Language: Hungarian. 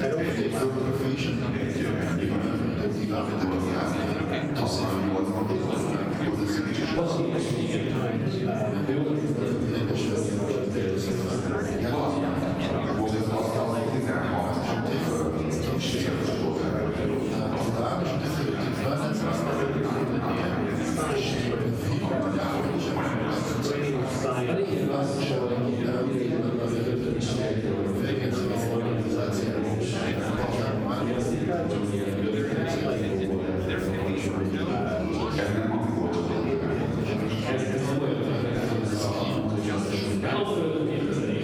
egy föltölteni egy, egy mirait, 0100, az olyan 80 a dollár? Plusz minusz egy kicsi? Valami ilyesmi, igen. Uh-huh. Ha jól emlékszem, ez volt az utolsó összeg, amit néztünk, számoltunk. Valami ilyet láttam. Most az, az, az 16 uh, és fél USA dollár per kiló számoltunk ezt kb. Uh-huh. Mert annyiba kerül nálunk, nátok meg ilyen 10 euró per kilo, Ami nagyjából majdnem ugyanaz a kettő, ugye a A lényeg az, hogy ebben a miraiban nagyjából 5-5,5 kg hidrogén fér, amennyiben már világít a sárga lámpa, ami azt jelenti, hogy ilyen 50-55 euróból lehet megtankolni minden egyes alkalommal. Ez nem hangzik olcsóbbnak, mint a benzintankolás. Ez, ez nem olyan, hogy begorulsz a, a kúta és azt mondod, hogy Hello, főnök, 2000 é